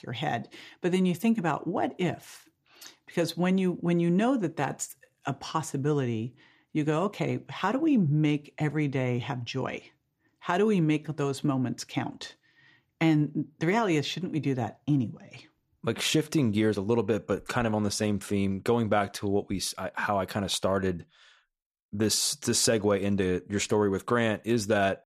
your head but then you think about what if because when you when you know that that's a possibility you go okay how do we make every day have joy how do we make those moments count and the reality is shouldn't we do that anyway like shifting gears a little bit but kind of on the same theme going back to what we how I kind of started this this segue into your story with Grant is that